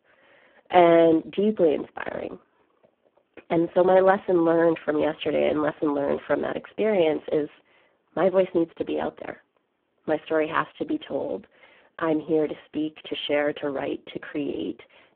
and deeply inspiring. And so, my lesson learned from yesterday and lesson learned from that experience is. My voice needs to be out there. My story has to be told. I'm here to speak, to share, to write, to create,